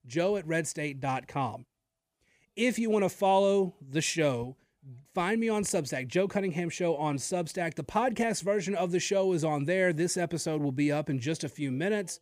joe at redstate.com. If you want to follow the show, find me on Substack, Joe Cunningham Show on Substack. The podcast version of the show is on there. This episode will be up in just a few minutes.